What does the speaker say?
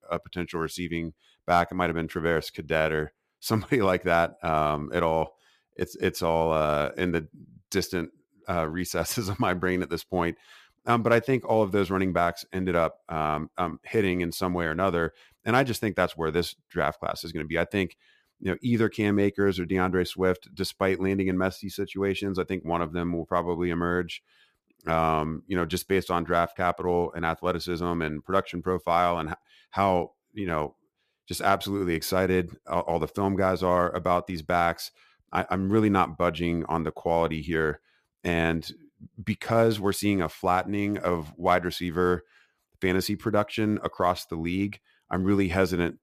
a potential receiving back. It might have been Traverse Cadet or somebody like that um it all it's it's all uh, in the distant uh, recesses of my brain at this point um, but I think all of those running backs ended up um, um, hitting in some way or another and I just think that's where this draft class is going to be I think you know either Cam Makers or DeAndre Swift despite landing in messy situations I think one of them will probably emerge um, you know just based on draft capital and athleticism and production profile and h- how you know just absolutely excited, all the film guys are about these backs. I, I'm really not budging on the quality here. And because we're seeing a flattening of wide receiver fantasy production across the league, I'm really hesitant